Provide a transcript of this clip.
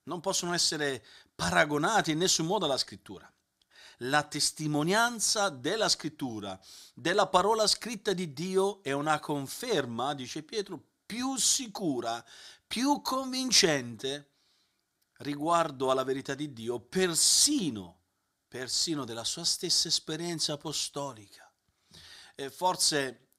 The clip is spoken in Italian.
Non possono essere paragonati in nessun modo alla scrittura. La testimonianza della scrittura, della parola scritta di Dio è una conferma, dice Pietro, più sicura, più convincente riguardo alla verità di Dio, persino, persino della sua stessa esperienza apostolica. E forse